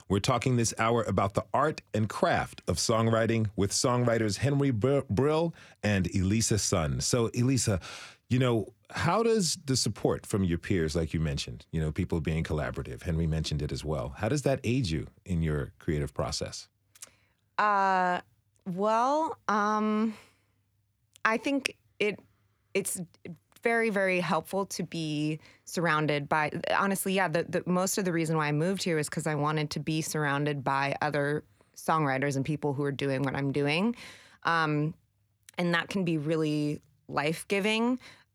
We're talking this hour about the art and craft of songwriting with songwriters Henry Brill and Elisa Sun. So, Elisa, you know, how does the support from your peers like you mentioned, you know, people being collaborative. Henry mentioned it as well. How does that aid you in your creative process? Uh, well, um I think it it's it, very, very helpful to be surrounded by. Honestly, yeah, the the most of the reason why I moved here is because I wanted to be surrounded by other songwriters and people who are doing what I'm doing, um, and that can be really life giving.